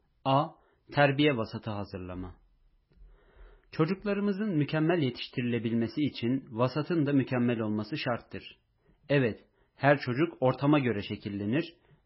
A. Terbiye vasatı hazırlama Çocuklarımızın mükemmel yetiştirilebilmesi için vasatın da mükemmel olması şarttır. Evet, her çocuk ortama göre şekillenir